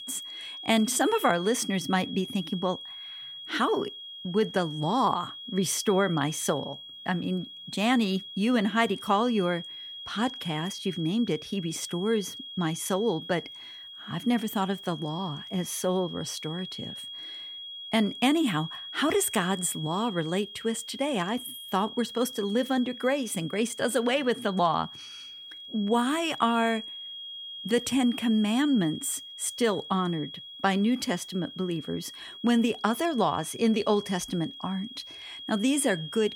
And some of our listeners might be thinking, well, how would the law restore my soul? I mean, Janie, you and Heidi call your Podcast, you've named it, He Restores My Soul, but I've never thought of the law as soul restorative. And anyhow, how does God's law relate to us today? I thought we're supposed to live under grace, and grace does away with the law. Why are the Ten Commandments still honored by New Testament believers when the other laws in the Old Testament aren't? Now, these are good